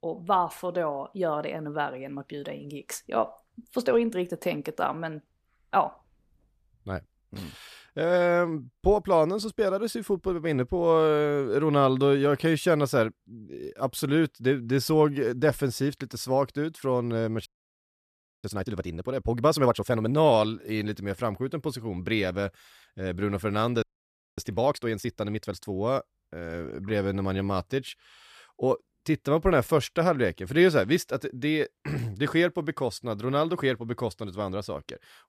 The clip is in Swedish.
Och varför då gör det ännu värre genom än att bjuda in gigs? Jag förstår inte riktigt tänket där, men ja. Nej. Mm. På planen så spelades ju fotboll, vi var inne på Ronaldo, jag kan ju känna så här. absolut, det, det såg defensivt lite svagt ut från Manchester United, Du har varit inne på det. Pogba som har varit så fenomenal i en lite mer framskjuten position bredvid Bruno Fernandes tillbaks då i en sittande mittfälts-tvåa bredvid Nemanja Matic. Och tittar man på den här första halvleken, för det är ju så här: visst att det, det, det sker på bekostnad, Ronaldo sker på bekostnad av andra saker.